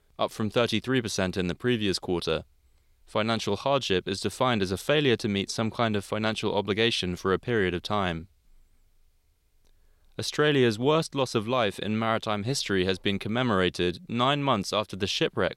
up from 33% in the previous quarter. Financial hardship is defined as a failure to meet some kind of financial obligation for a period of time. Australia's worst loss of life in maritime history has been commemorated nine months after the